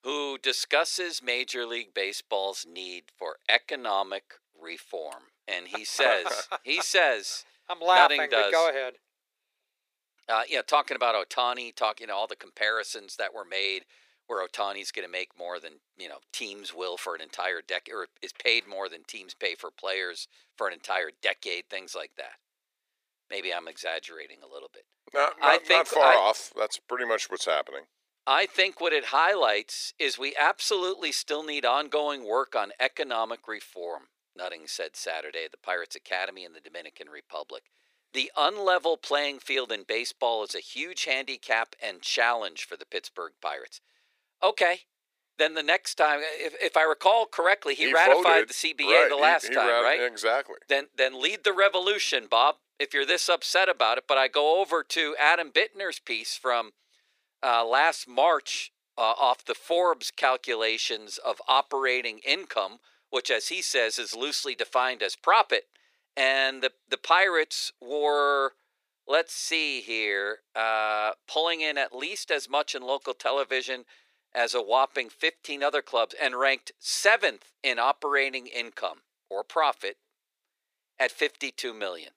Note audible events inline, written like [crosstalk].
who discusses Major League Baseball's need for economic reform? And he says, [laughs] he says, I'm laughing, but does. go ahead. Yeah, uh, you know, talking about Otani, talking you know, all the comparisons that were made, where Otani's going to make more than you know teams will for an entire decade, or is paid more than teams pay for players for an entire decade, things like that. Maybe I'm exaggerating a little bit. not, not, I think not far I, off. That's pretty much what's happening i think what it highlights is we absolutely still need ongoing work on economic reform nutting said saturday at the pirates academy in the dominican republic the unlevel playing field in baseball is a huge handicap and challenge for the pittsburgh pirates. okay then the next time if, if i recall correctly he, he ratified voted, the cba right. the he, last he, he time rat- right exactly then, then lead the revolution bob if you're this upset about it but i go over to adam bittner's piece from. Uh, last march uh, off the forbes calculations of operating income which as he says is loosely defined as profit and the, the pirates were let's see here uh, pulling in at least as much in local television as a whopping 15 other clubs and ranked seventh in operating income or profit at 52 million